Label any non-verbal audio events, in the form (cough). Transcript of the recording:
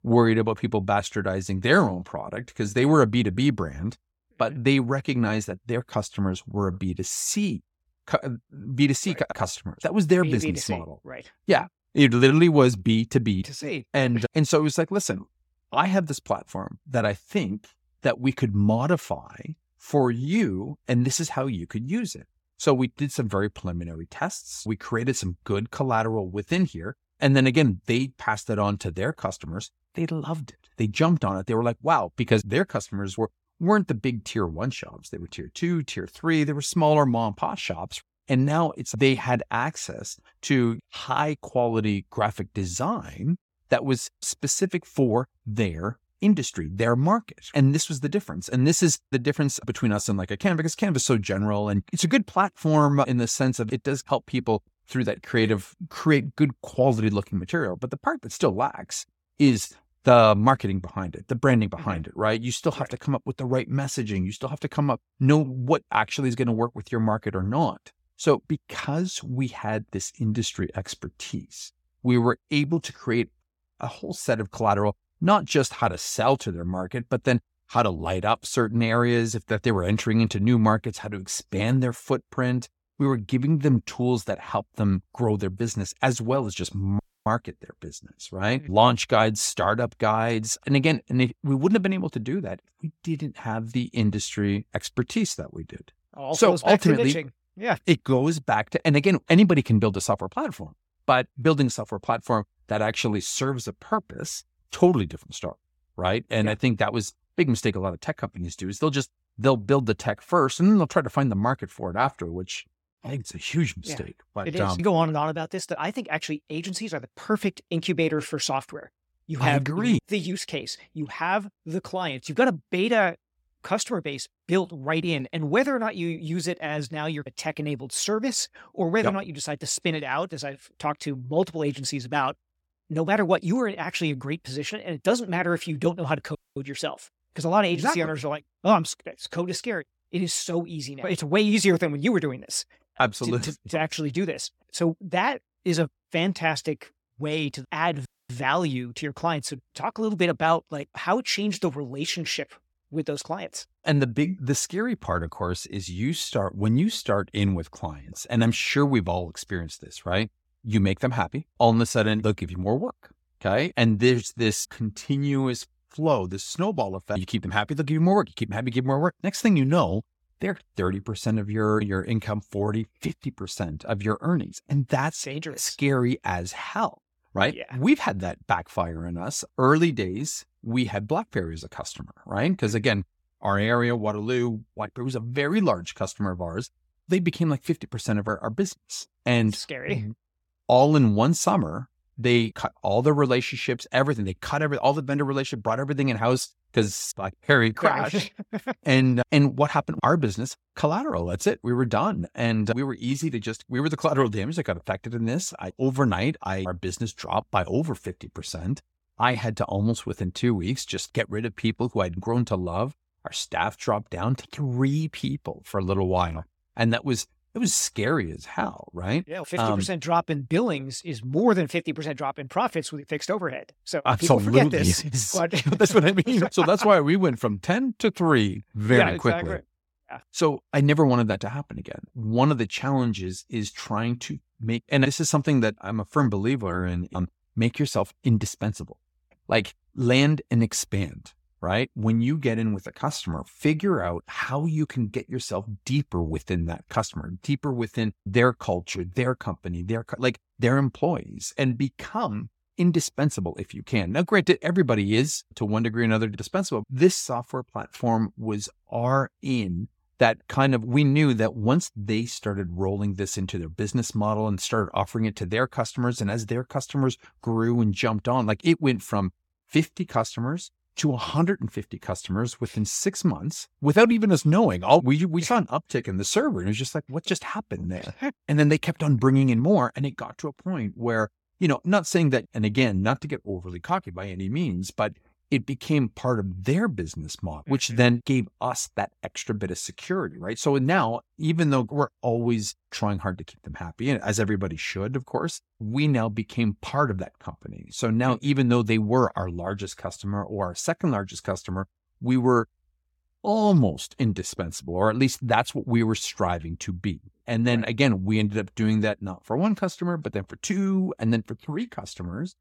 worried about people bastardizing their own product because they were a B two B brand, but they recognized that their customers were a B two C, B two C customers. That was their B, business B2C. model, right? Yeah, it literally was B two B to C, and and so it was like, listen, I have this platform that I think that we could modify for you, and this is how you could use it so we did some very preliminary tests we created some good collateral within here and then again they passed it on to their customers they loved it they jumped on it they were like wow because their customers were, weren't were the big tier 1 shops they were tier 2 tier 3 they were smaller mom and pop shops and now it's they had access to high quality graphic design that was specific for their industry their market and this was the difference and this is the difference between us and like a canvas because Canva is so general and it's a good platform in the sense of it does help people through that creative create good quality looking material but the part that still lacks is the marketing behind it the branding behind okay. it right you still have to come up with the right messaging you still have to come up know what actually is going to work with your market or not so because we had this industry expertise we were able to create a whole set of collateral not just how to sell to their market, but then how to light up certain areas. If that they were entering into new markets, how to expand their footprint. We were giving them tools that helped them grow their business as well as just market their business. Right, mm-hmm. launch guides, startup guides, and again, and we wouldn't have been able to do that if we didn't have the industry expertise that we did. All so ultimately, yeah, it goes back to. And again, anybody can build a software platform, but building a software platform that actually serves a purpose. Totally different start, right? And yeah. I think that was a big mistake a lot of tech companies do. Is they'll just they'll build the tech first, and then they'll try to find the market for it after. Which I think it's a huge mistake. Yeah. But, it is. Um, you go on and on about this. That I think actually agencies are the perfect incubator for software. You have I agree. the use case. You have the clients. You've got a beta customer base built right in. And whether or not you use it as now you're a tech enabled service, or whether yeah. or not you decide to spin it out, as I've talked to multiple agencies about no matter what you're in actually a great position and it doesn't matter if you don't know how to code yourself because a lot of agency exactly. owners are like oh i'm code is scary. it is so easy now it's way easier than when you were doing this absolutely to, to, to actually do this so that is a fantastic way to add value to your clients so talk a little bit about like how it changed the relationship with those clients and the big the scary part of course is you start when you start in with clients and i'm sure we've all experienced this right you make them happy all of a sudden they'll give you more work Okay? And there's this continuous flow, this snowball effect. You keep them happy, they'll give you more work. You keep them happy, give them more work. Next thing you know, they're 30% of your, your income, 40%, 50% of your earnings. And that's dangerous. scary as hell, right? Yeah. We've had that backfire in us. Early days, we had Blackberry as a customer, right? Because again, our area, Waterloo, Whiteberry was a very large customer of ours. They became like 50% of our, our business. And it's scary. All in one summer, they cut all the relationships, everything. They cut every all the vendor relationship, brought everything in house because like Harry crashed, Harry. (laughs) and and what happened? Our business collateral. That's it. We were done, and we were easy to just. We were the collateral damage that got affected in this. I, overnight, I, our business dropped by over fifty percent. I had to almost within two weeks just get rid of people who I'd grown to love. Our staff dropped down to three people for a little while, and that was. It was scary as hell, right? Yeah, well, 50% um, drop in billings is more than 50% drop in profits with fixed overhead. So, people forget this. Yes. What, (laughs) that's what I mean. So, that's why we went from 10 to three very yeah, quickly. Exactly. Yeah. So, I never wanted that to happen again. One of the challenges is trying to make, and this is something that I'm a firm believer in, um, make yourself indispensable, like land and expand. Right. When you get in with a customer, figure out how you can get yourself deeper within that customer, deeper within their culture, their company, their like their employees, and become indispensable if you can. Now, granted, everybody is to one degree or another dispensable. This software platform was our in that kind of we knew that once they started rolling this into their business model and started offering it to their customers. And as their customers grew and jumped on, like it went from 50 customers to 150 customers within six months without even us knowing all we, we saw an uptick in the server and it was just like what just happened there and then they kept on bringing in more and it got to a point where you know not saying that and again not to get overly cocky by any means but it became part of their business model, which mm-hmm. then gave us that extra bit of security, right? So now, even though we're always trying hard to keep them happy, and as everybody should, of course, we now became part of that company. So now, even though they were our largest customer or our second largest customer, we were almost indispensable, or at least that's what we were striving to be. And then right. again, we ended up doing that not for one customer, but then for two and then for three customers.